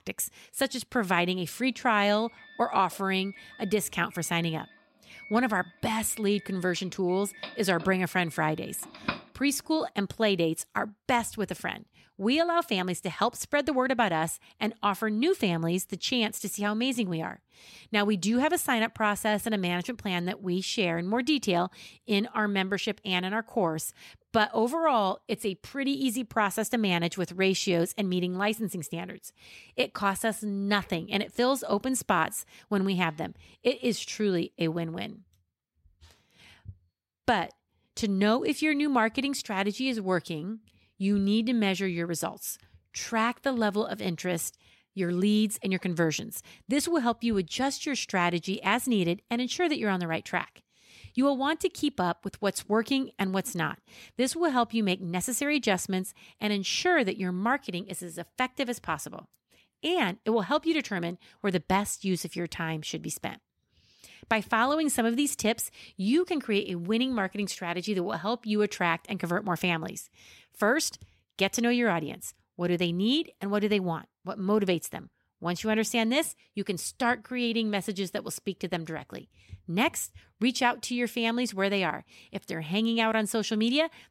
such as providing a free trial or offering a discount for signing up. One of our best lead conversion tools is our Bring a Friend Fridays. Preschool and play dates are best with a friend. We allow families to help spread the word about us and offer new families the chance to see how amazing we are. Now, we do have a sign up process and a management plan that we share in more detail in our membership and in our course, but overall, it's a pretty easy process to manage with ratios and meeting licensing standards. It costs us nothing and it fills open spots when we have them. It is truly a win win. But to know if your new marketing strategy is working, you need to measure your results, track the level of interest, your leads, and your conversions. This will help you adjust your strategy as needed and ensure that you're on the right track. You will want to keep up with what's working and what's not. This will help you make necessary adjustments and ensure that your marketing is as effective as possible. And it will help you determine where the best use of your time should be spent. By following some of these tips, you can create a winning marketing strategy that will help you attract and convert more families. First, get to know your audience. What do they need and what do they want? What motivates them? Once you understand this, you can start creating messages that will speak to them directly. Next, reach out to your families where they are. If they're hanging out on social media,